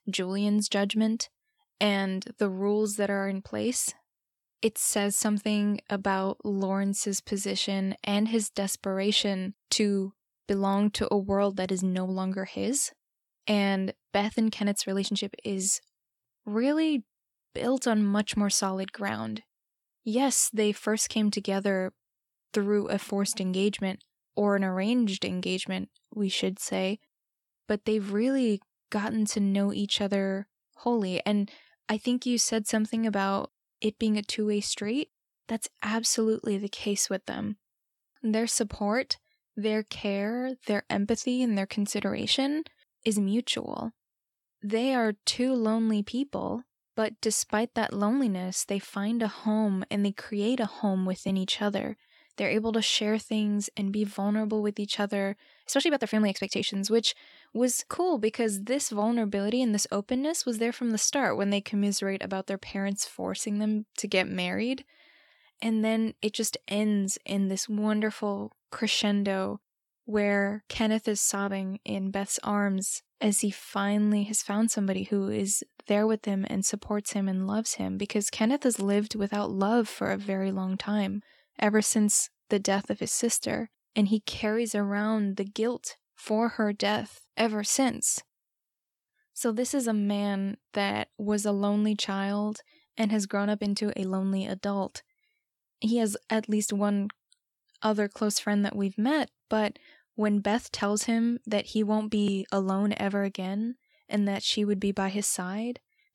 Julian's judgment, and the rules that are in place, it says something about Lawrence's position and his desperation to belong to a world that is no longer his. And Beth and Kenneth's relationship is really built on much more solid ground. Yes, they first came together through a forced engagement, or an arranged engagement, we should say, but they've really gotten to know each other wholly. And I think you said something about it being a two way street. That's absolutely the case with them. Their support, their care, their empathy, and their consideration is mutual. They are two lonely people. But despite that loneliness, they find a home and they create a home within each other. They're able to share things and be vulnerable with each other, especially about their family expectations, which was cool because this vulnerability and this openness was there from the start when they commiserate about their parents forcing them to get married. And then it just ends in this wonderful crescendo. Where Kenneth is sobbing in Beth's arms as he finally has found somebody who is there with him and supports him and loves him, because Kenneth has lived without love for a very long time, ever since the death of his sister, and he carries around the guilt for her death ever since. So, this is a man that was a lonely child and has grown up into a lonely adult. He has at least one other close friend that we've met, but when Beth tells him that he won't be alone ever again and that she would be by his side,